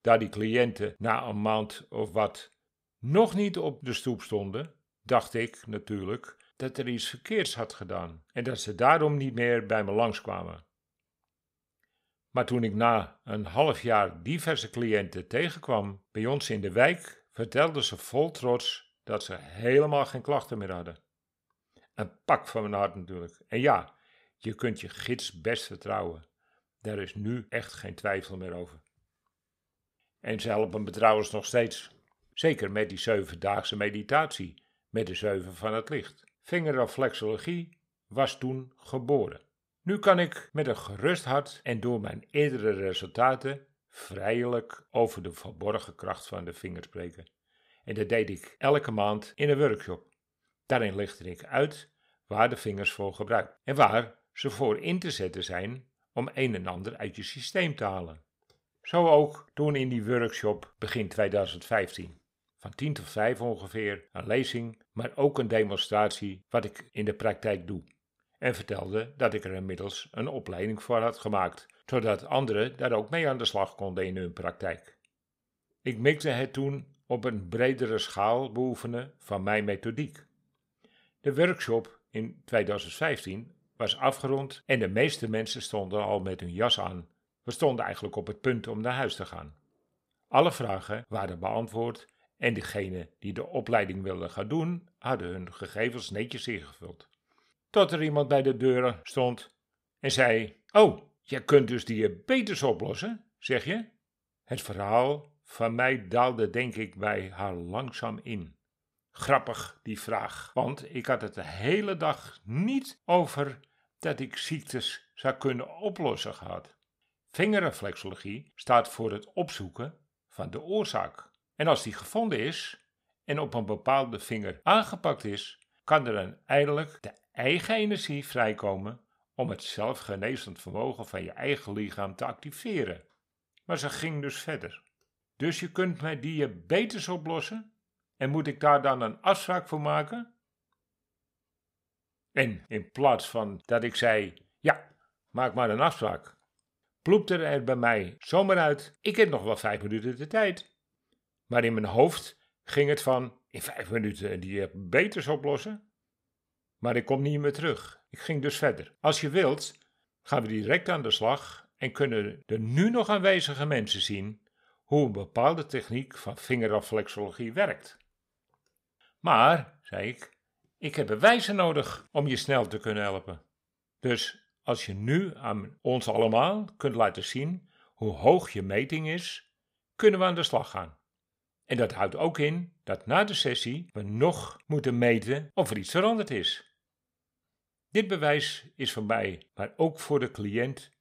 Daar die cliënten na een maand of wat nog niet op de stoep stonden, dacht ik natuurlijk dat er iets verkeers had gedaan en dat ze daarom niet meer bij me langskwamen. Maar toen ik na een half jaar diverse cliënten tegenkwam bij ons in de wijk, vertelden ze vol trots dat ze helemaal geen klachten meer hadden. Een pak van mijn hart natuurlijk. En ja, je kunt je gids best vertrouwen. Daar is nu echt geen twijfel meer over. En ze helpen me trouwens nog steeds, zeker met die zevendaagse meditatie, met de zeven van het licht. Vingerreflexologie was toen geboren. Nu kan ik met een gerust hart en door mijn eerdere resultaten vrijelijk over de verborgen kracht van de vingers spreken. En dat deed ik elke maand in een workshop. Daarin lichtte ik uit waar de vingers voor gebruikt en waar ze voor in te zetten zijn om een en ander uit je systeem te halen. Zo ook toen in die workshop begin 2015 van 10 tot 5 ongeveer een lezing, maar ook een demonstratie wat ik in de praktijk doe. En vertelde dat ik er inmiddels een opleiding voor had gemaakt, zodat anderen daar ook mee aan de slag konden in hun praktijk. Ik mikte het toen op een bredere schaal beoefenen van mijn methodiek. De workshop in 2015 was afgerond en de meeste mensen stonden al met hun jas aan. We stonden eigenlijk op het punt om naar huis te gaan. Alle vragen waren beantwoord en degene die de opleiding wilden gaan doen, hadden hun gegevens netjes ingevuld. Tot er iemand bij de deuren stond en zei: Oh, je kunt dus die beters oplossen, zeg je? Het verhaal van mij daalde denk ik bij haar langzaam in. Grappig die vraag, want ik had het de hele dag niet over dat ik ziektes zou kunnen oplossen gehad. Vingerenflexologie staat voor het opzoeken van de oorzaak. En als die gevonden is en op een bepaalde vinger aangepakt is, kan er dan eindelijk de eigen energie vrijkomen om het zelfgeneesend vermogen van je eigen lichaam te activeren? Maar ze ging dus verder. Dus je kunt mij diabetes oplossen, en moet ik daar dan een afspraak voor maken? En in plaats van dat ik zei: ja, maak maar een afspraak, ploepte er bij mij zomaar uit. Ik heb nog wel vijf minuten de tijd. Maar in mijn hoofd ging het van. In vijf minuten die je beter zou oplossen. Maar ik kom niet meer terug. Ik ging dus verder. Als je wilt, gaan we direct aan de slag en kunnen de nu nog aanwezige mensen zien hoe een bepaalde techniek van vingeraflexologie werkt. Maar, zei ik, ik heb bewijzen nodig om je snel te kunnen helpen. Dus als je nu aan ons allemaal kunt laten zien hoe hoog je meting is, kunnen we aan de slag gaan. En dat houdt ook in dat na de sessie we nog moeten meten of er iets veranderd is. Dit bewijs is voor mij, maar ook voor de cliënt,